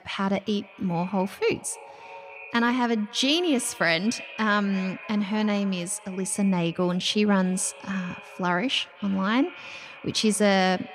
how to eat more whole foods. And I have a genius friend, um, and her name is Alyssa Nagel, and she runs uh, Flourish Online, which is a,